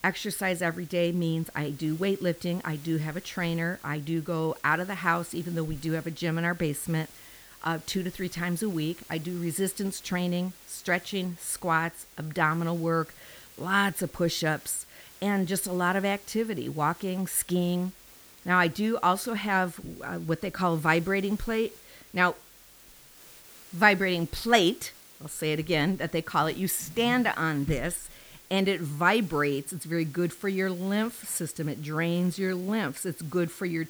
exercise every day means I do weightlifting. I do have a trainer. I do go out of the house, even though we do have a gym in our basement, uh, two to three times a week. I do resistance training, stretching, squats, abdominal work, lots of push ups, and just a lot of activity walking, skiing. Now, I do also have uh, what they call a vibrating plate. Now, vibrating plate, I'll say it again, that they call it. You stand on this. And it vibrates. It's very good for your lymph system. It drains your lymphs. It's good for your